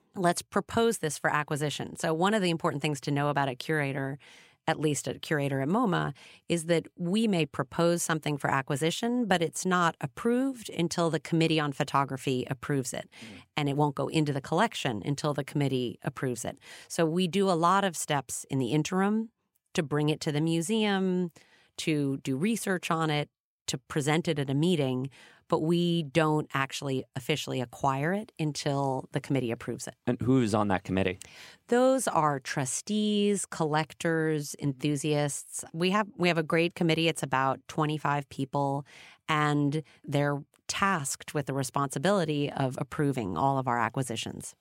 let's propose this for acquisition so one of the important things to know about a curator at least a curator at MoMA, is that we may propose something for acquisition, but it's not approved until the Committee on Photography approves it. Mm-hmm. And it won't go into the collection until the committee approves it. So we do a lot of steps in the interim to bring it to the museum, to do research on it. To present it at a meeting, but we don't actually officially acquire it until the committee approves it. And who is on that committee? Those are trustees, collectors, enthusiasts. We have we have a great committee. It's about twenty five people, and they're tasked with the responsibility of approving all of our acquisitions.